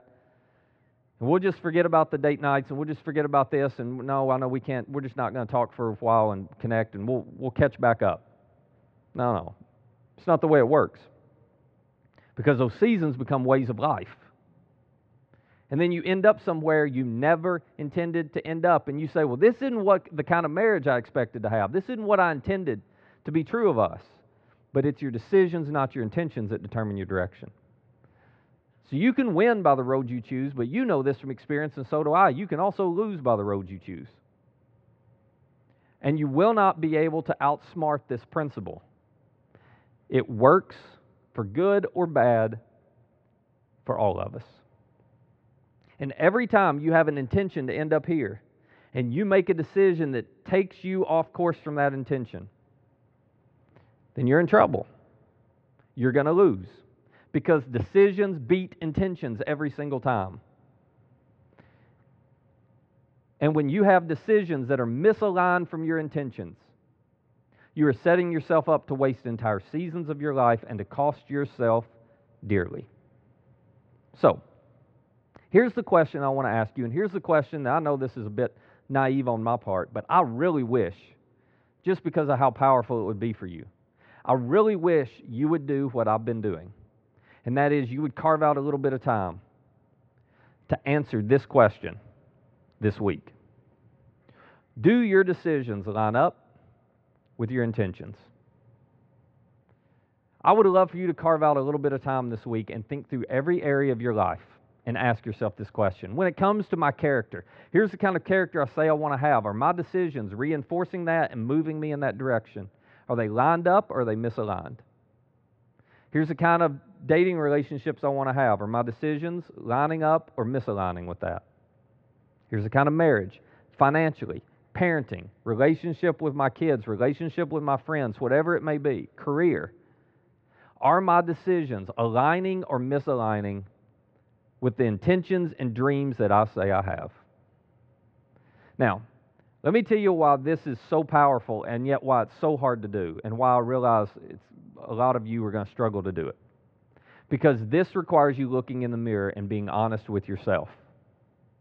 And we'll just forget about the date nights and we'll just forget about this. And no, I know we can't. We're just not going to talk for a while and connect and we'll, we'll catch back up. No, no. It's not the way it works. Because those seasons become ways of life and then you end up somewhere you never intended to end up and you say well this isn't what the kind of marriage i expected to have this isn't what i intended to be true of us but it's your decisions not your intentions that determine your direction so you can win by the road you choose but you know this from experience and so do i you can also lose by the road you choose and you will not be able to outsmart this principle it works for good or bad for all of us and every time you have an intention to end up here, and you make a decision that takes you off course from that intention, then you're in trouble. You're going to lose because decisions beat intentions every single time. And when you have decisions that are misaligned from your intentions, you are setting yourself up to waste entire seasons of your life and to cost yourself dearly. So, Here's the question I want to ask you, and here's the question that I know this is a bit naive on my part, but I really wish, just because of how powerful it would be for you, I really wish you would do what I've been doing, and that is you would carve out a little bit of time to answer this question this week. Do your decisions line up with your intentions? I would love for you to carve out a little bit of time this week and think through every area of your life. And ask yourself this question. When it comes to my character, here's the kind of character I say I wanna have. Are my decisions reinforcing that and moving me in that direction? Are they lined up or are they misaligned? Here's the kind of dating relationships I wanna have. Are my decisions lining up or misaligning with that? Here's the kind of marriage, financially, parenting, relationship with my kids, relationship with my friends, whatever it may be, career. Are my decisions aligning or misaligning? with the intentions and dreams that I say I have. Now, let me tell you why this is so powerful and yet why it's so hard to do and why I realize it's a lot of you are going to struggle to do it. Because this requires you looking in the mirror and being honest with yourself.